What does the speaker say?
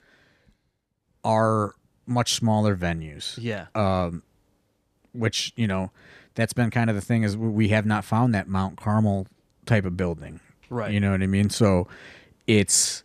are much smaller venues. Yeah, um, which you know that's been kind of the thing is we have not found that Mount Carmel type of building. Right, you know what I mean. So it's.